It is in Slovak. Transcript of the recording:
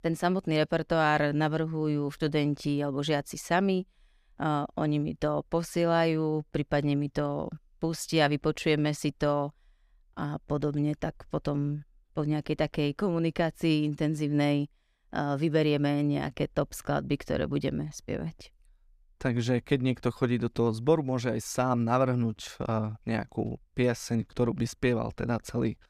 ten samotný repertoár navrhujú študenti alebo žiaci sami, oni mi to posielajú, prípadne mi to pustia, vypočujeme si to a podobne, tak potom po nejakej takej komunikácii intenzívnej uh, vyberieme nejaké top skladby, ktoré budeme spievať. Takže keď niekto chodí do toho zboru, môže aj sám navrhnúť uh, nejakú pieseň, ktorú by spieval teda celý,